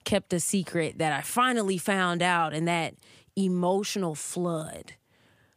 kept a secret that I finally found out—and that emotional flood